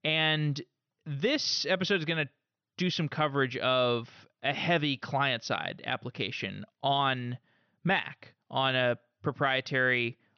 And this episode is going to do some coverage of a heavy client side application on Mac, on a proprietary